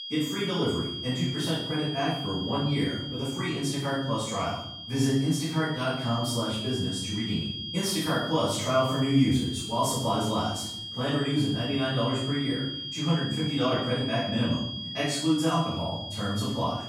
get free delivery and 2% credit back for one year with a free instacart plus trial visit instacart.com business to redeem instacart plus trial for new users while supplies last plan renews at $99 per year $250 credit back minimum Excludes alcohol, terms apply.